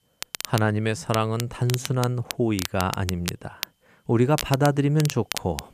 하나님의 사랑은 단순한 호의가 아닙니다. 우리가 받아들이면 좋고